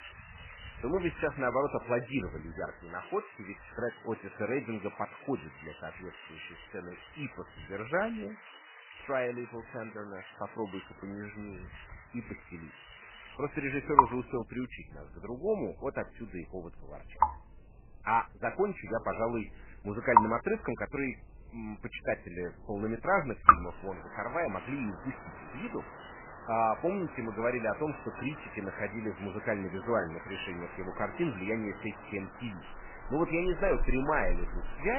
то мы бы сейчас, наоборот, аплодировали яркой находке, ведь трек Отиса Рейдинга подходит для соответствующей сцены и по содержанию «Try a little tenderness», «Попробуй-ка понежнее», и по стилистике. Просто режиссер уже успел приучить нас к другому, вот отсюда и повод поворчать. А закончу я, пожалуй, музыкальным отрывком, который почитатели полнометражных фильмов Вонга Карвая могли и упустить из виду. А, помните, мы говорили о том, что критики находили в музыкально-визуальных решениях его картин влияние эстетики MTV. Ну вот я не знаю, прямая ли тут